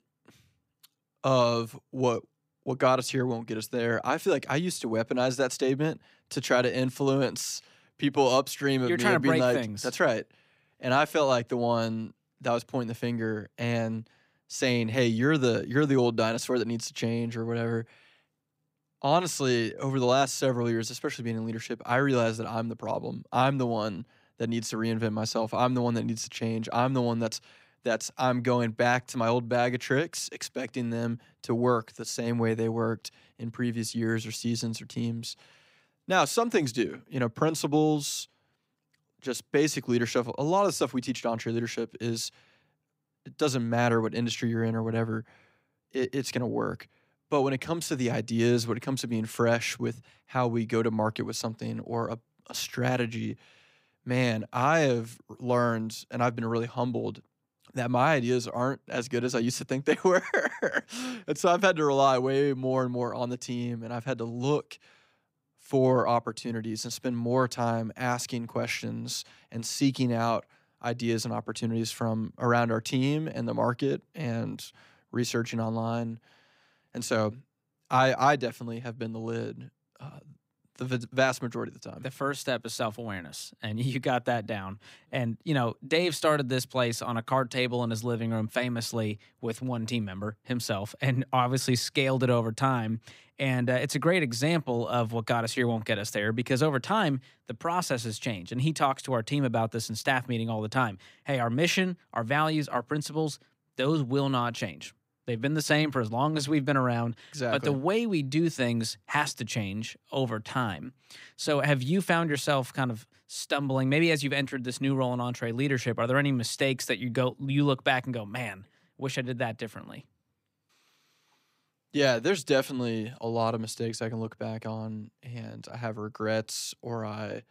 of what what got us here won't get us there i feel like i used to weaponize that statement to try to influence people upstream of me to be like, things. that's right and i felt like the one that was pointing the finger and saying hey you're the you're the old dinosaur that needs to change or whatever Honestly, over the last several years, especially being in leadership, I realized that I'm the problem. I'm the one that needs to reinvent myself. I'm the one that needs to change. I'm the one that's that's I'm going back to my old bag of tricks, expecting them to work the same way they worked in previous years or seasons or teams. Now, some things do. you know, principles, just basic leadership. a lot of the stuff we teach on leadership is it doesn't matter what industry you're in or whatever, it, it's gonna work. But when it comes to the ideas, when it comes to being fresh with how we go to market with something or a, a strategy, man, I have learned and I've been really humbled that my ideas aren't as good as I used to think they were. and so I've had to rely way more and more on the team and I've had to look for opportunities and spend more time asking questions and seeking out ideas and opportunities from around our team and the market and researching online and so I, I definitely have been the lid uh, the v- vast majority of the time the first step is self-awareness and you got that down and you know dave started this place on a card table in his living room famously with one team member himself and obviously scaled it over time and uh, it's a great example of what got us here won't get us there because over time the processes change and he talks to our team about this in staff meeting all the time hey our mission our values our principles those will not change they've been the same for as long as we've been around exactly. but the way we do things has to change over time so have you found yourself kind of stumbling maybe as you've entered this new role in entree leadership are there any mistakes that you go you look back and go man wish i did that differently yeah there's definitely a lot of mistakes i can look back on and i have regrets or i